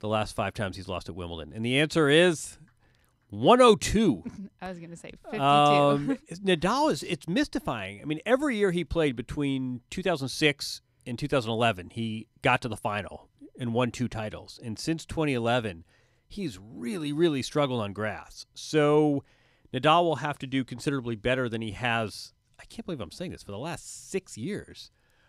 last five times he's lost at Wimbledon? And the answer is 102. I was going to say 52. Um, Nadal is, it's mystifying. I mean, every year he played between 2006 and 2011, he got to the final and won two titles. And since 2011, he's really, really struggled on grass. So Nadal will have to do considerably better than he has. I can't believe I'm saying this for the last six years.